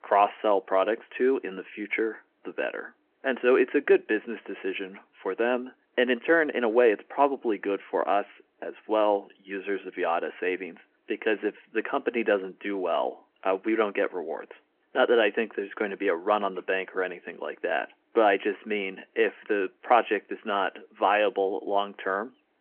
cross sell products to in the future, the better. And so it's a good business decision for them. And in turn, in a way, it's probably good for us as well, users of Yada Savings, because if the company doesn't do well, uh, we don't get rewards. Not that I think there's going to be a run on the bank or anything like that. But I just mean if the project is not viable long term,